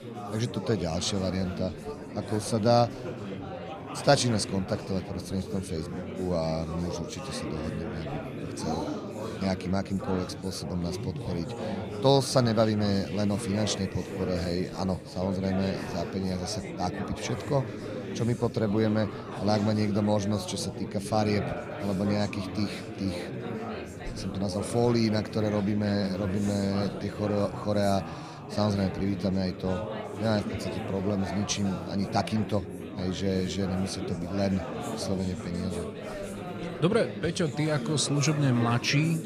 Takže toto je ďalšia varianta, ako sa dá. Stačí nás kontaktovať prostredníctvom Facebooku a my už určite sa dohodneme, ak by niekto chcel nejakým akýmkoľvek spôsobom nás podporiť. To sa nebavíme len o finančnej podpore. Áno, samozrejme, za peniaze sa dá kúpiť všetko, čo my potrebujeme, ale ak má niekto možnosť, čo sa týka farieb alebo nejakých tých, tých by som to nazval, fólií, na ktoré robíme, robíme tie choreá, chore samozrejme, privítame aj to nemáme v podstate problém s ničím ani takýmto, hej, že, že to byť len vyslovene peniaze. Dobre, Peťo, ty ako služobne mladší